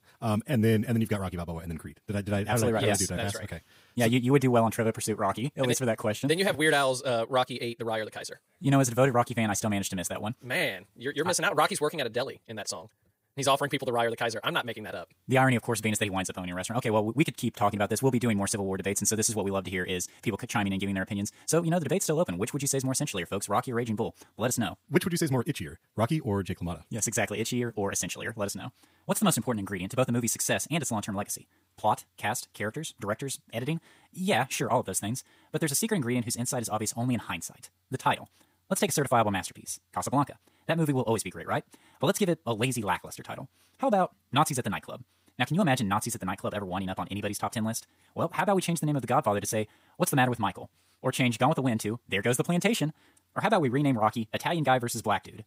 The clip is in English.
Um, and then, and then you've got Rocky Balboa, and then Creed. Did I? Did I absolutely how did right? Yes. that's right. Okay, yeah, so, you, you would do well on trivia pursuit, Rocky, at least then, for that question. Then you have Weird Al's uh, Rocky 8, the Rye or the Kaiser. You know, as a devoted Rocky fan, I still managed to miss that one. Man, you're you're missing I, out. Rocky's working at a deli in that song, he's offering people the Rye or the Kaiser. I'm not making that up. The irony, of course, being is that he winds up owning a restaurant. Okay, well, we could keep talking about this. We'll be doing more Civil War debates, and so this is what we love to hear is people chiming in, giving their opinions. So, you know, the debate's still open. Which would you say is more essentialier, folks? Rocky or Raging Bull? Let us know. Which would you say is more itchier, Rocky or Jake Lamotta? Yes, exactly. Itchier or essentialier? Let us know. What's the most important ingredient to both the movie's success and its long term legacy? Plot? Cast? Characters? Directors? Editing? Yeah, sure, all of those things. But there's a secret ingredient whose insight is obvious only in hindsight. The title. Let's take a certifiable masterpiece, Casablanca. That movie will always be great, right? But let's give it a lazy, lackluster title. How about Nazis at the Nightclub? Now, can you imagine Nazis at the Nightclub ever winding up on anybody's top 10 list? Well, how about we change the name of The Godfather to say, What's the matter with Michael? Or change Gone with the Wind to, There Goes the Plantation! Or, how about we rename Rocky Italian Guy vs. Black Dude